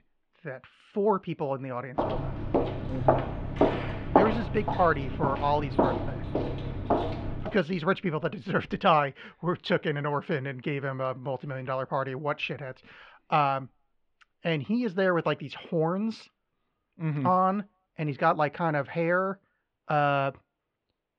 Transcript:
that four people in the audience will know. Mm-hmm. There's this big party for Ollie's birthday because these rich people that deserve to die were took in an orphan and gave him a multimillion dollar party what shitheads um, and he is there with like these horns mm-hmm. on and he's got like kind of hair uh,